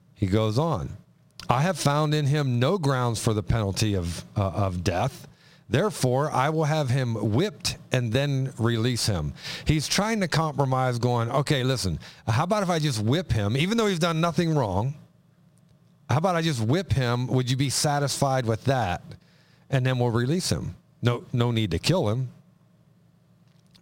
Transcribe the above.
he goes on i have found in him no grounds for the penalty of, uh, of death therefore i will have him whipped and then release him he's trying to compromise going okay listen how about if i just whip him even though he's done nothing wrong how about i just whip him would you be satisfied with that and then we'll release him no no need to kill him